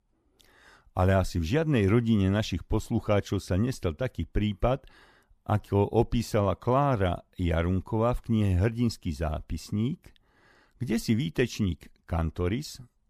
Ale asi v žiadnej rodine našich poslucháčov sa nestal taký prípad, ako opísala Klára Jarunková v knihe Hrdinský zápisník, kde si výtečník Kantoris,